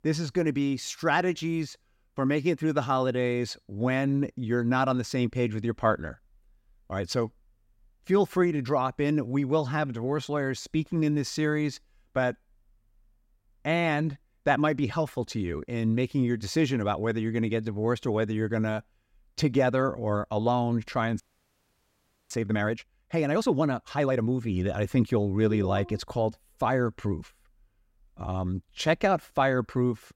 This is going to be strategies for making it through the holidays when you're not on the same page with your partner. All right. So feel free to drop in. We will have divorce lawyers speaking in this series, but and that might be helpful to you in making your decision about whether you're going to get divorced or whether you're going to together or alone try and save the marriage. Hey, and I also want to highlight a movie that I think you'll really like. It's called Fireproof. Um, check out Fireproof.